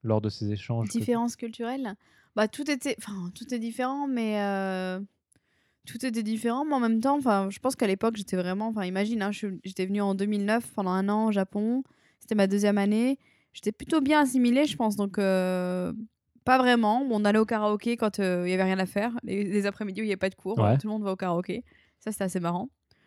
lors de ces échanges Différences que... culturelles Bah tout était, tout est différent, mais euh, tout était différent. Mais en même temps, enfin je pense qu'à l'époque j'étais vraiment. Enfin imagine, hein, j'étais venu en 2009 pendant un an au Japon. C'était ma deuxième année. J'étais plutôt bien assimilé, je pense donc. Euh, pas vraiment. Bon, on allait au karaoké quand il euh, y avait rien à faire, les, les après-midi où il y avait pas de cours, ouais. hein, tout le monde va au karaoké. Ça c'était assez marrant.